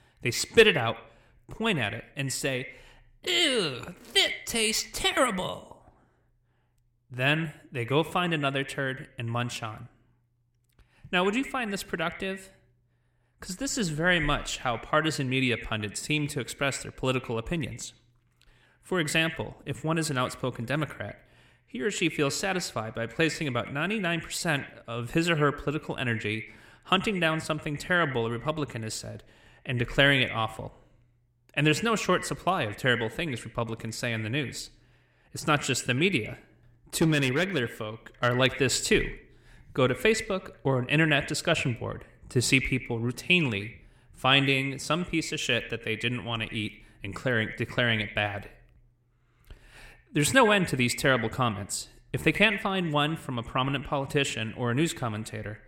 they spit it out, point at it, and say, Ew, that tastes terrible. Then they go find another turd and munch on. Now, would you find this productive? Because this is very much how partisan media pundits seem to express their political opinions. For example, if one is an outspoken Democrat, he or she feels satisfied by placing about 99% of his or her political energy hunting down something terrible a Republican has said and declaring it awful. And there's no short supply of terrible things Republicans say in the news. It's not just the media. Too many regular folk are like this too. Go to Facebook or an internet discussion board to see people routinely finding some piece of shit that they didn't want to eat and declaring it bad. There's no end to these terrible comments. If they can't find one from a prominent politician or a news commentator,